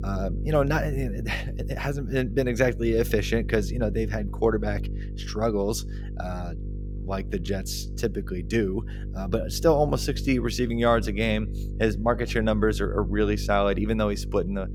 Uh, you know, not it hasn't been exactly efficient because, you know, they've had quarterback struggles uh, like the Jets typically do. Uh, but still, almost 60 receiving yards a game. His market share numbers are, are really solid, even though he's splitting the,